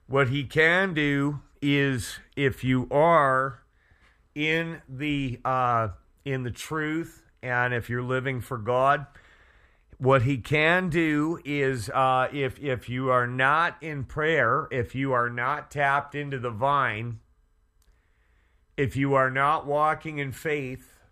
what he can do is if you are in the uh, in the truth, and if you're living for God, what he can do is uh, if, if you are not in prayer, if you are not tapped into the vine, if you are not walking in faith,